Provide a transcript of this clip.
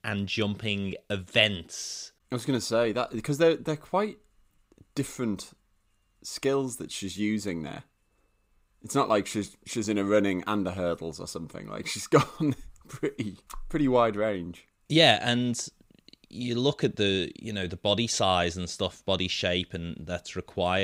and jumping events. I was going to say that because they're they're quite different skills that she's using there. It's not like she's, she's in a running and the hurdles or something like she's gone pretty, pretty wide range. Yeah. And you look at the, you know, the body size and stuff, body shape. And that's